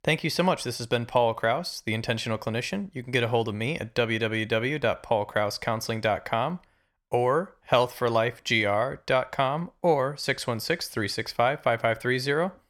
Thank you so much. This has been Paul Kraus, The Intentional Clinician. You can get a hold of me at www.paulkrauscounseling.com or healthforlifegr.com or 616-365-5530.